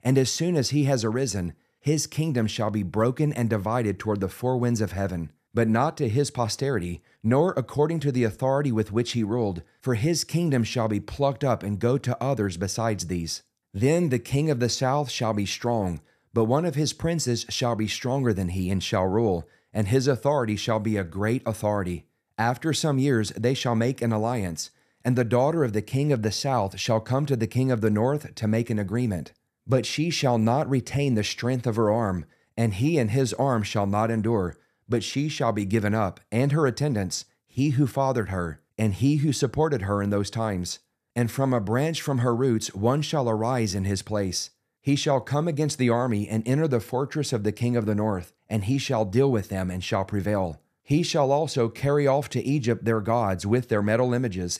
And as soon as he has arisen, his kingdom shall be broken and divided toward the four winds of heaven. But not to his posterity, nor according to the authority with which he ruled, for his kingdom shall be plucked up and go to others besides these. Then the king of the south shall be strong, but one of his princes shall be stronger than he and shall rule, and his authority shall be a great authority. After some years they shall make an alliance, and the daughter of the king of the south shall come to the king of the north to make an agreement. But she shall not retain the strength of her arm, and he and his arm shall not endure. But she shall be given up, and her attendants, he who fathered her, and he who supported her in those times. And from a branch from her roots one shall arise in his place. He shall come against the army and enter the fortress of the king of the north, and he shall deal with them and shall prevail. He shall also carry off to Egypt their gods with their metal images